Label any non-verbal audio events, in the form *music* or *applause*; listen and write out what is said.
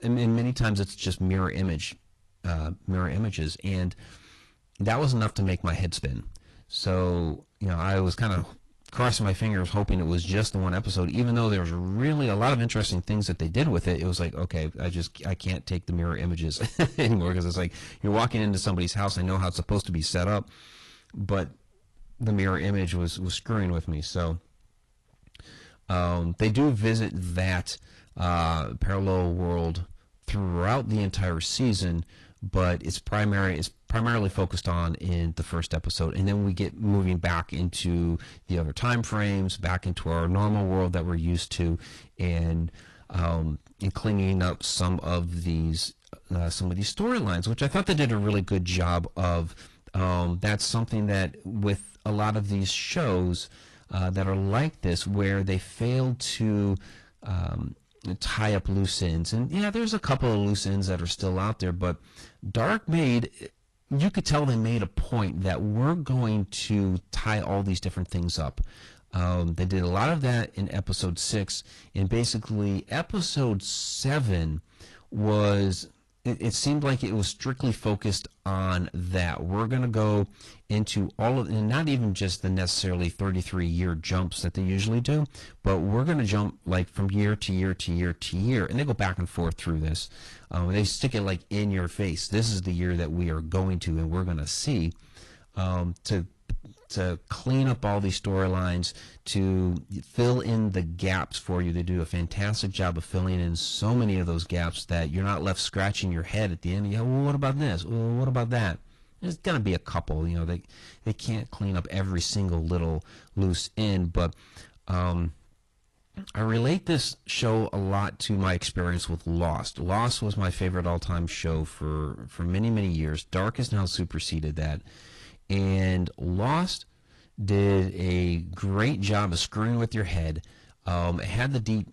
and many times it's just mirror image uh, mirror images. And that was enough to make my head spin. So, you know, I was kind of crossing my fingers, hoping it was just the one episode, even though there's really a lot of interesting things that they did with it. It was like, okay, I just I can't take the mirror images *laughs* anymore cause it's like you're walking into somebody's house. I know how it's supposed to be set up, but the mirror image was was screwing with me. So um, they do visit that uh parallel world throughout the entire season but it's primary is primarily focused on in the first episode and then we get moving back into the other time frames back into our normal world that we're used to and um in cleaning up some of these uh some of these storylines which I thought they did a really good job of um that's something that with a lot of these shows uh that are like this where they fail to um Tie up loose ends. And yeah, there's a couple of loose ends that are still out there, but Dark Made, you could tell they made a point that we're going to tie all these different things up. Um, they did a lot of that in episode six, and basically episode seven was. It seemed like it was strictly focused on that. We're going to go into all of, and not even just the necessarily 33 year jumps that they usually do, but we're going to jump like from year to year to year to year. And they go back and forth through this. Um, they stick it like in your face. This is the year that we are going to, and we're going um, to see to, to clean up all these storylines, to fill in the gaps for you, they do a fantastic job of filling in so many of those gaps that you're not left scratching your head at the end. Yeah, well, what about this? Well, what about that? There's gonna be a couple, you know. They they can't clean up every single little loose end, but um, I relate this show a lot to my experience with Lost. Lost was my favorite all-time show for for many many years. Dark has now superseded that. And Lost did a great job of screwing with your head. Um, it had the deep